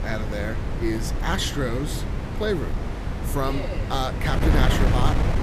out of there is Astro's Playroom from yeah. uh, Captain Astrobot,